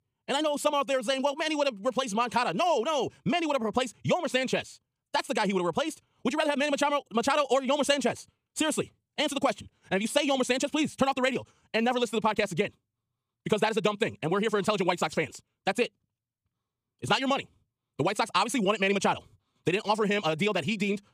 and I know some out there are saying, "Well, Manny would have replaced Moncada." No, no, Manny would have replaced Yomer Sanchez. That's the guy he would have replaced. Would you rather have Manny Machado or Yomer Sanchez? Seriously, answer the question. And if you say Yomer Sanchez, please turn off the radio and never listen to the podcast again because that is a dumb thing. And we're here for intelligent White Sox fans. That's it. It's not your money. The White Sox obviously wanted Manny Machado, they didn't offer him a deal that he deemed